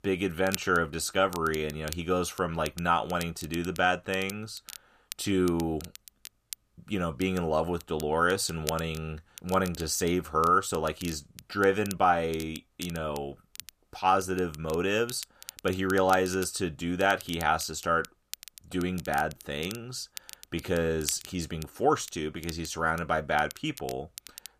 big adventure of discovery and you know he goes from like not wanting to do the bad things to you know being in love with Dolores and wanting wanting to save her so like he's driven by you know positive motives but he realizes to do that he has to start doing bad things because he's being forced to because he's surrounded by bad people